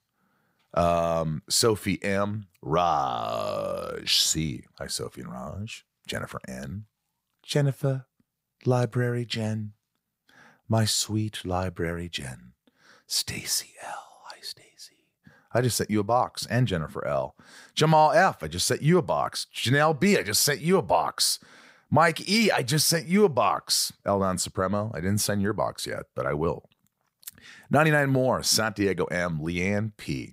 Sophie M, Raj C, hi Sophie and Raj, Jennifer N, Jennifer Library Jen, my sweet Library Jen, Stacy L i just sent you a box and jennifer l jamal f i just sent you a box janelle b i just sent you a box mike e i just sent you a box eldon supremo i didn't send your box yet but i will 99 more santiago m leanne p